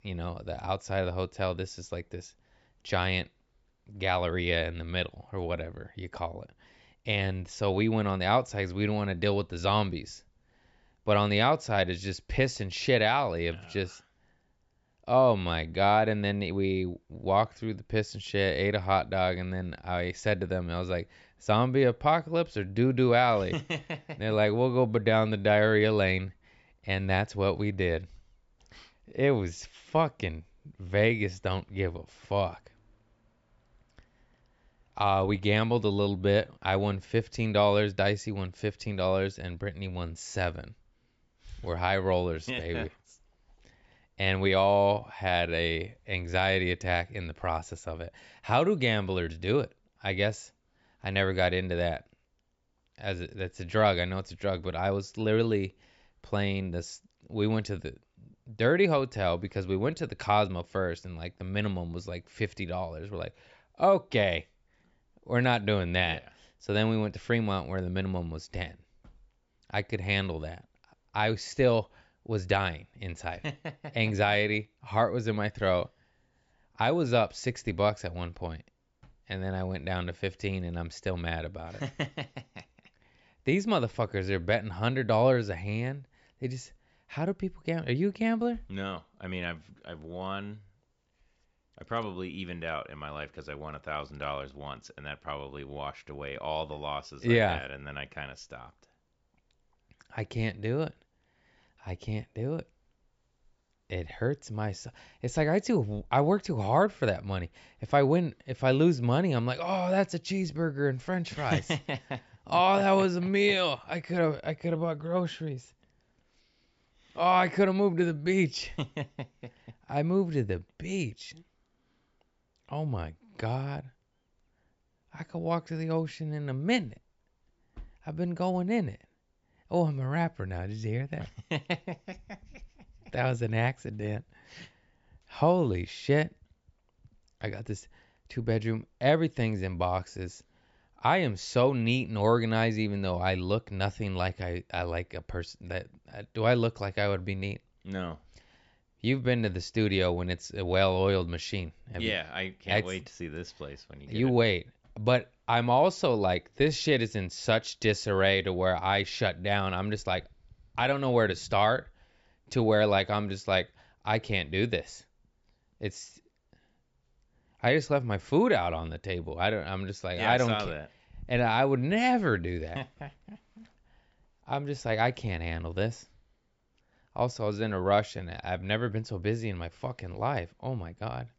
you know, the outside of the hotel. This is like this giant. Galleria in the middle, or whatever you call it. And so we went on the outside because we don't want to deal with the zombies. But on the outside is just piss and shit alley of just, oh my God. And then we walked through the piss and shit, ate a hot dog. And then I said to them, I was like, zombie apocalypse or doo doo alley? they're like, we'll go down the diarrhea lane. And that's what we did. It was fucking Vegas don't give a fuck. Uh, we gambled a little bit. I won fifteen dollars. Dicey won fifteen dollars, and Brittany won seven. We're high rollers, baby. Yeah. And we all had a anxiety attack in the process of it. How do gamblers do it? I guess I never got into that. As a, that's a drug. I know it's a drug, but I was literally playing this. We went to the dirty hotel because we went to the Cosmo first, and like the minimum was like fifty dollars. We're like, okay we're not doing that yeah. so then we went to fremont where the minimum was 10 i could handle that i still was dying inside anxiety heart was in my throat i was up 60 bucks at one point and then i went down to 15 and i'm still mad about it these motherfuckers are betting $100 a hand they just how do people gamble are you a gambler no i mean i've, I've won I probably evened out in my life because I won thousand dollars once, and that probably washed away all the losses I yeah. had. And then I kind of stopped. I can't do it. I can't do it. It hurts my. So- it's like I too I work too hard for that money. If I win, if I lose money, I'm like, oh, that's a cheeseburger and French fries. oh, that was a meal. I could have. I could have bought groceries. Oh, I could have moved to the beach. I moved to the beach oh my god i could walk to the ocean in a minute i've been going in it oh i'm a rapper now did you hear that that was an accident holy shit i got this two bedroom everything's in boxes i am so neat and organized even though i look nothing like i, I like a person that uh, do i look like i would be neat no You've been to the studio when it's a well-oiled machine. Have, yeah, I can't I'd, wait to see this place when you get You it. wait. But I'm also like this shit is in such disarray to where I shut down. I'm just like I don't know where to start to where like I'm just like I can't do this. It's I just left my food out on the table. I don't I'm just like yeah, I don't care. And I would never do that. I'm just like I can't handle this. Also, I was in a rush and I've never been so busy in my fucking life. Oh my God.